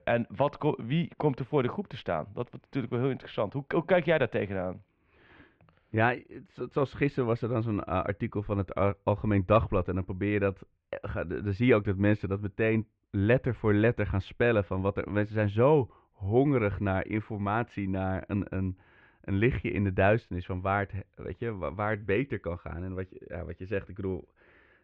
En wat ko- wie komt er voor de groep te staan? Dat wordt natuurlijk wel heel interessant. Hoe, k- hoe kijk jij daar tegenaan? Ja, zoals gisteren was er dan zo'n artikel van het Algemeen Dagblad. En dan probeer je dat. Dan zie je ook dat mensen dat meteen letter voor letter gaan spellen. Van wat er, mensen zijn zo hongerig naar informatie, naar een, een, een lichtje in de duisternis van waar het, weet je, waar het beter kan gaan. En wat je, ja, wat je zegt, ik bedoel.